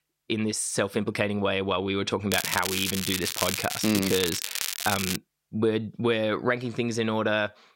in this self-implicating way while we were talking about how we even do this podcast mm. because um, we're we're ranking things in order.